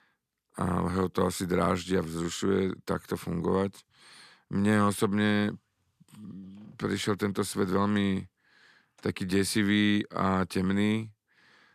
a ho to asi dráždi a vzrušuje takto fungovať. Mne osobne prišiel tento svet veľmi taký desivý a temný